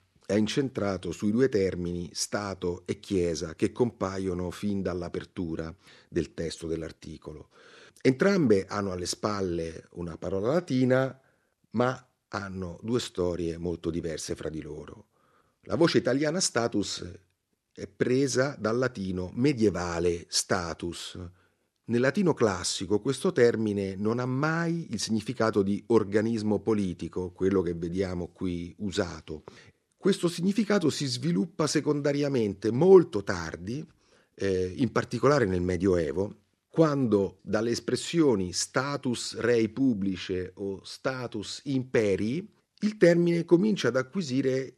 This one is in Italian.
è incentrato sui due termini Stato e Chiesa che compaiono fin dall'apertura del testo dell'articolo. Entrambe hanno alle spalle una parola latina, ma hanno due storie molto diverse fra di loro. La voce italiana status è presa dal latino medievale status. Nel latino classico questo termine non ha mai il significato di organismo politico, quello che vediamo qui usato. Questo significato si sviluppa secondariamente molto tardi, eh, in particolare nel Medioevo, quando dalle espressioni status rei pubblici o status imperi il termine comincia ad acquisire